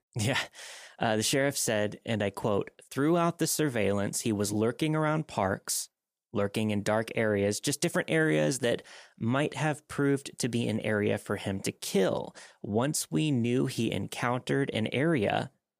Yeah. Uh, the sheriff said, and I quote, throughout the surveillance, he was lurking around parks. Lurking in dark areas, just different areas that might have proved to be an area for him to kill. Once we knew he encountered an area